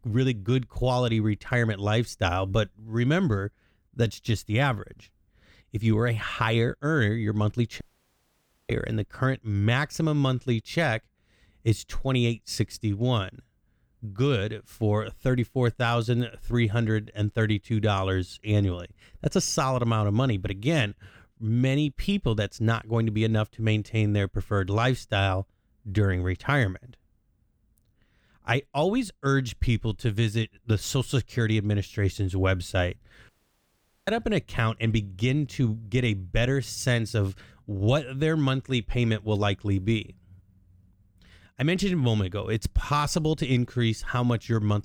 really good quality retirement lifestyle. But remember, that's just the average. If you are a higher earner, your monthly check higher, and the current maximum monthly check is twenty eight sixty one, good for thirty four thousand three hundred and thirty two dollars annually. That's a solid amount of money, but again, many people that's not going to be enough to maintain their preferred lifestyle during retirement. I always urge people to visit the Social Security Administration's website. set up an account and begin to get a better sense of what their monthly payment will likely be. I mentioned a moment ago, it's possible to increase how much your